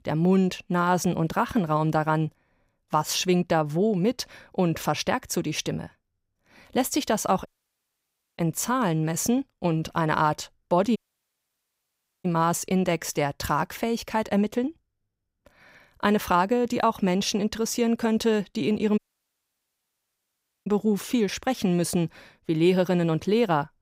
der Mund-, Nasen- und Rachenraum daran? Was schwingt da wo mit und verstärkt so die Stimme? Lässt sich das auch in Zahlen messen und eine Art Body-Mass-Index der Tragfähigkeit ermitteln? Eine Frage, die auch Menschen interessieren könnte, die in ihrem Beruf viel sprechen müssen, wie Lehrerinnen und Lehrer,